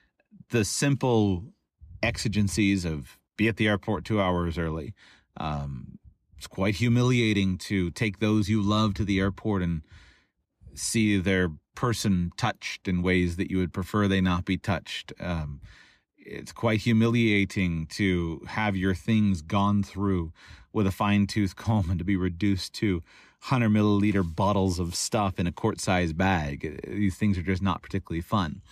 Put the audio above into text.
the simple exigencies of be at the airport two hours early um, it's quite humiliating to take those you love to the airport and See their person touched in ways that you would prefer they not be touched. Um, it's quite humiliating to have your things gone through with a fine tooth comb and to be reduced to 100 milliliter bottles of stuff in a quart size bag. These things are just not particularly fun.